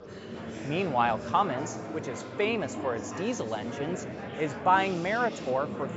Meanwhile, Cummins, which is famous for its diesel engines, is buying Meritor for